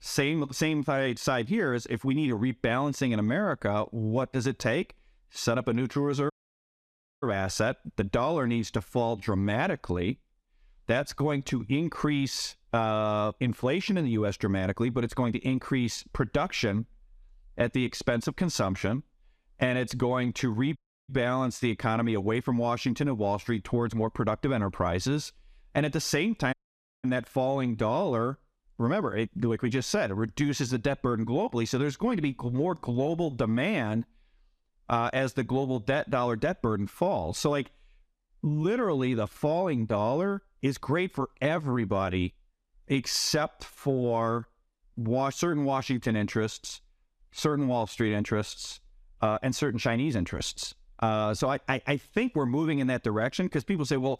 Same same side, side here is if we need a rebalancing in America, what does it take? Set up a neutral reserve asset. The dollar needs to fall dramatically. That's going to increase uh, inflation in the U.S. dramatically, but it's going to increase production at the expense of consumption, and it's going to rebalance the economy away from Washington and Wall Street towards more productive enterprises. And at the same time, that falling dollar, remember, it, like we just said, it reduces the debt burden globally. So there's going to be more global demand uh, as the global debt dollar debt burden falls. So like literally the falling dollar is great for everybody except for wa- certain Washington interests, certain Wall Street interests, uh, and certain Chinese interests. Uh, so I, I, I think we're moving in that direction because people say, well,